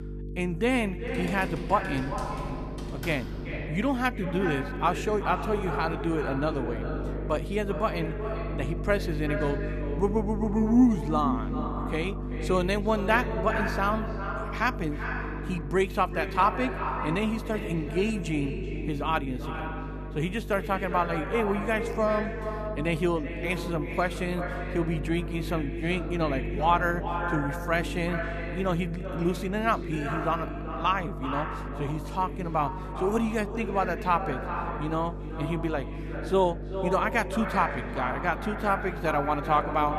And then he has a button again. You don't have to do this. I'll show you I'll tell you how to do it another way. But he has a button that he presses and it goes woo, woo, woo, woo, woo, woo, woo, woo, line. Okay? So and then when that button sounds happens, he breaks off that topic and then he starts engaging his audience again. So he just starts talking about like, hey, where you guys from? And then he'll answer some questions. He'll be drinking some drink, you know, like water to refresh him. You know, he's loosening up. He, he's on a live, you know. So he's talking about, so what do you guys think about that topic, you know? And he'll be like, so, you know, I got two topic, guy. I got two topics that I want to talk about.